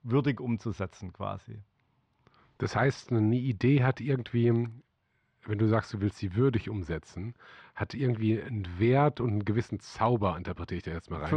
würdig umzusetzen, quasi. Das heißt, eine Idee hat irgendwie, wenn du sagst, du willst sie würdig umsetzen, hat irgendwie einen Wert und einen gewissen Zauber, interpretiere ich da jetzt mal rein.